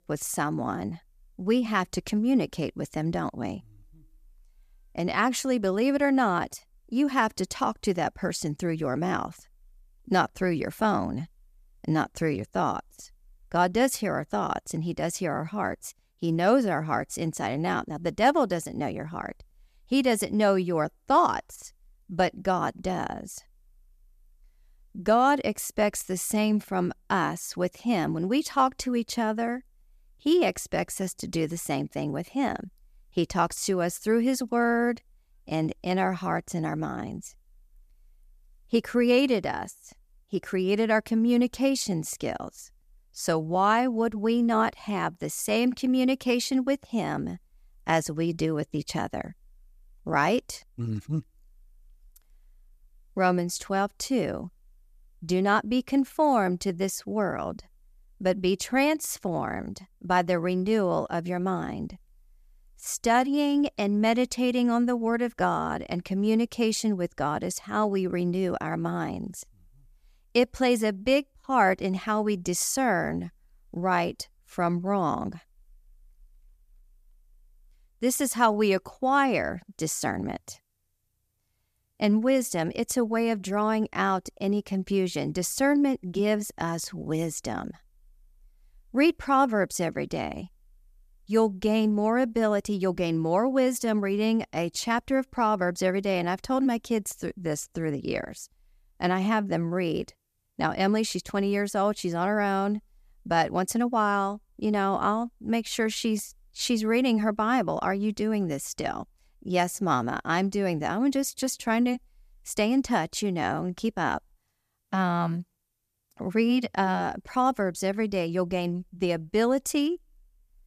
with someone, we have to communicate with them, don't we? And actually, believe it or not, you have to talk to that person through your mouth. Not through your phone and not through your thoughts. God does hear our thoughts and He does hear our hearts. He knows our hearts inside and out. Now, the devil doesn't know your heart. He doesn't know your thoughts, but God does. God expects the same from us with Him. When we talk to each other, He expects us to do the same thing with Him. He talks to us through His Word and in our hearts and our minds. He created us. He created our communication skills. So why would we not have the same communication with him as we do with each other? Right? Mm-hmm. Romans 12:2. Do not be conformed to this world, but be transformed by the renewal of your mind. Studying and meditating on the Word of God and communication with God is how we renew our minds. It plays a big part in how we discern right from wrong. This is how we acquire discernment and wisdom. It's a way of drawing out any confusion. Discernment gives us wisdom. Read Proverbs every day. You'll gain more ability. You'll gain more wisdom reading a chapter of Proverbs every day. And I've told my kids th- this through the years, and I have them read. Now, Emily, she's twenty years old. She's on her own, but once in a while, you know, I'll make sure she's she's reading her Bible. Are you doing this still? Yes, Mama. I'm doing that. I'm just just trying to stay in touch, you know, and keep up. Um, read uh, Proverbs every day. You'll gain the ability.